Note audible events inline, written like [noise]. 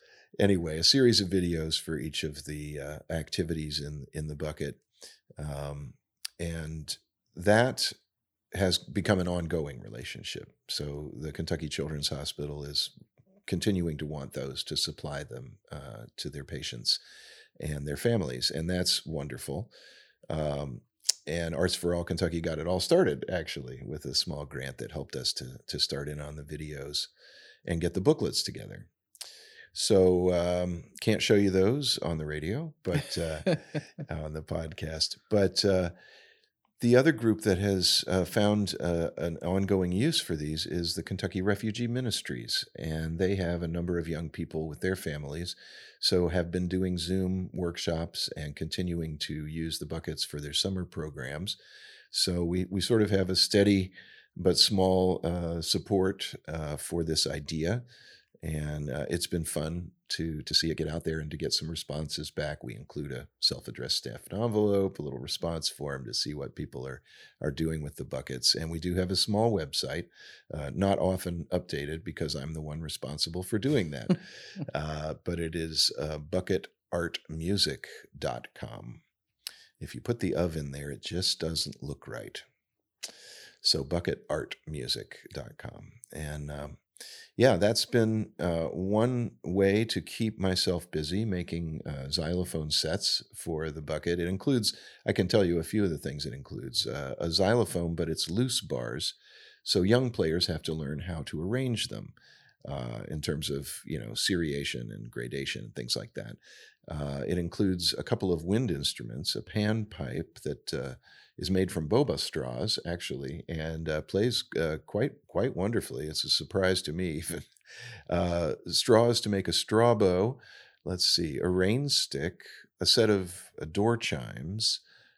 Anyway, a series of videos for each of the uh, activities in, in the bucket. Um, and that, has become an ongoing relationship. So the Kentucky Children's Hospital is continuing to want those to supply them uh, to their patients and their families, and that's wonderful. Um, and Arts for All Kentucky got it all started actually with a small grant that helped us to to start in on the videos and get the booklets together. So um, can't show you those on the radio, but uh, [laughs] on the podcast, but. Uh, the other group that has uh, found uh, an ongoing use for these is the kentucky refugee ministries and they have a number of young people with their families so have been doing zoom workshops and continuing to use the buckets for their summer programs so we, we sort of have a steady but small uh, support uh, for this idea and uh, it's been fun to to see it get out there and to get some responses back we include a self-addressed staff envelope a little response form to see what people are are doing with the buckets and we do have a small website uh, not often updated because i'm the one responsible for doing that [laughs] uh, but it is uh, bucketartmusic.com if you put the oven in there it just doesn't look right so bucketartmusic.com and um, yeah, that's been uh, one way to keep myself busy making uh, xylophone sets for the bucket. It includes, I can tell you a few of the things it includes: uh, a xylophone, but it's loose bars. So young players have to learn how to arrange them uh, in terms of, you know, seriation and gradation and things like that. Uh, it includes a couple of wind instruments, a pan pipe that uh, is made from boba straws, actually, and uh, plays uh, quite quite wonderfully. It's a surprise to me, even. Uh, straws to make a straw bow, let's see, a rain stick, a set of uh, door chimes.